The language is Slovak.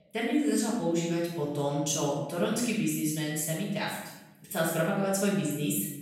termín sa začal používať po tom, čo toronský biznismen Sammy Taft chcel spropagovať svoj biznis